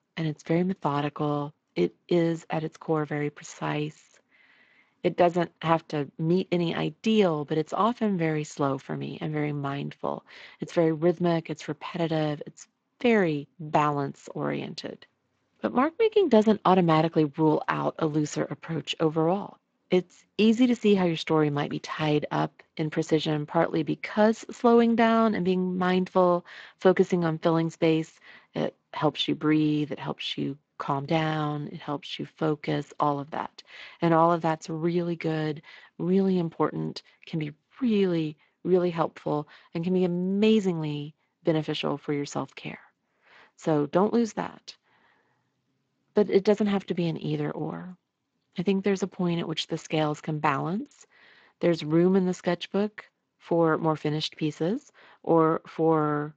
and it's very methodical it is at its core very precise it doesn't have to meet any ideal but it's often very slow for me and very mindful it's very rhythmic it's repetitive it's very balance oriented but mark making doesn't automatically rule out a looser approach overall it's easy to see how your story might be tied up in precision, partly because slowing down and being mindful, focusing on filling space, it helps you breathe, it helps you calm down, it helps you focus, all of that. And all of that's really good, really important, can be really, really helpful, and can be amazingly beneficial for your self care. So don't lose that. But it doesn't have to be an either or. I think there's a point at which the scales can balance. There's room in the sketchbook for more finished pieces or for